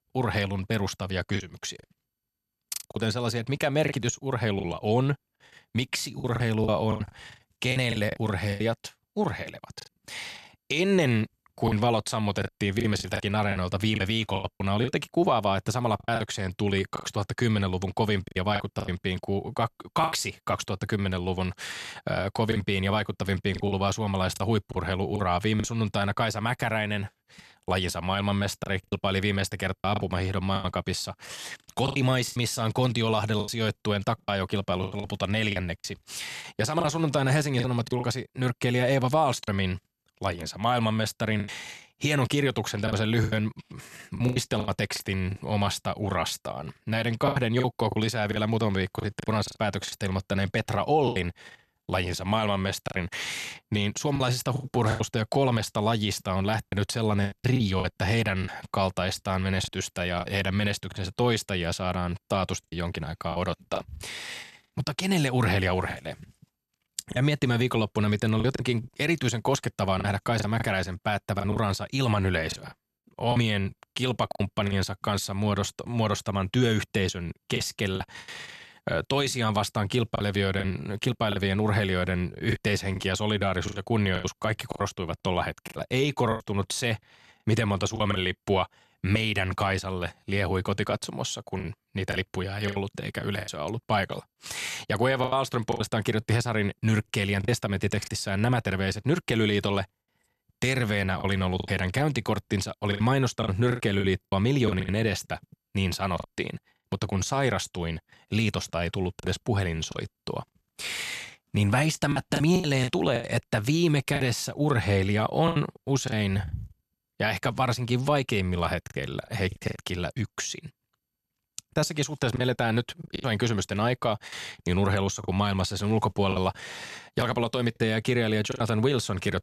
urheilun perustavia kysymyksiä. Kuten sellaisia että mikä merkitys urheilulla on, miksi urheilua on, kenelle urheilijat urheilevat. Ennen kuin valot sammutettiin viimeisiltäkin areenoilta viime viikonloppuna, oli jotenkin kuvaavaa, että samalla päätökseen tuli 2010-luvun kovimpiin ja vaikuttavimpiin, kuin kaksi 2010-luvun äh, kovimpiin ja vaikuttavimpiin kuuluvaa suomalaista huippurheiluuraa Viime sunnuntaina Kaisa Mäkäräinen, lajinsa maailmanmestari, kilpaili viimeistä kertaa ampumahihdon maailmankapissa kotimaisemissaan Kontiolahdella sijoittuen takaa jo lopulta neljänneksi. Ja samana sunnuntaina Helsingin Sanomat julkaisi nyrkkeilijä Eeva Wallströmin Lajinsa maailmanmestarin hienon kirjoituksen, tämmöisen lyhyen muistelmatekstin omasta urastaan. Näiden kahden joukkoon, kun lisää vielä muutama viikko sitten uransa päätöksestä ilmoittaneen Petra Ollin, Lajinsa maailmanmestarin, niin suomalaisista huippurheilusta ja kolmesta lajista on lähtenyt sellainen trio, että heidän kaltaistaan menestystä ja heidän menestyksensä toistajia saadaan taatusti jonkin aikaa odottaa. Mutta kenelle urheilija urheilee? Ja miettimään viikonloppuna, miten oli jotenkin erityisen koskettavaa nähdä Kaisa Mäkäräisen päättävän uransa ilman yleisöä, omien kilpakumppaniensa kanssa muodostaman työyhteisön keskellä. Toisiaan vastaan kilpailevien, kilpailevien urheilijoiden yhteishenki ja solidaarisuus ja kunnioitus kaikki korostuivat tuolla hetkellä. Ei korostunut se, miten monta Suomen lippua meidän Kaisalle liehui kotikatsomossa, kun niitä lippuja ei ollut eikä yleisöä ollut paikalla. Ja kun Eva Wallström puolestaan kirjoitti Hesarin nyrkkeilijän testamentitekstissään nämä terveiset nyrkkeilyliitolle, terveenä olin ollut heidän käyntikorttinsa, olin mainostanut nyrkkeilyliittoa miljoonien edestä, niin sanottiin. Mutta kun sairastuin, liitosta ei tullut edes puhelinsoittoa. Niin väistämättä mieleen tulee, että viime kädessä urheilija on usein ja ehkä varsinkin vaikeimmilla hetkeillä, hetkillä yksin. Tässäkin suhteessa me eletään nyt isojen kysymysten aikaa, niin urheilussa kuin maailmassa sen ulkopuolella. Jalkapallotoimittaja ja kirjailija Jonathan Wilson